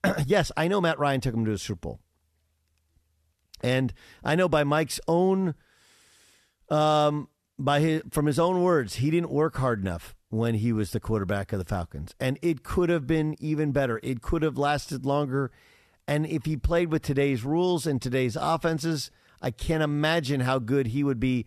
yes, I know Matt Ryan took him to the Super Bowl, and I know by Mike's own, um, by his from his own words, he didn't work hard enough when he was the quarterback of the Falcons, and it could have been even better. It could have lasted longer. And if he played with today's rules and today's offenses, I can't imagine how good he would be